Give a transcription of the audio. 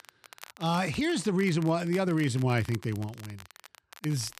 Uh, here's the reason why. The other reason why I think they won't win is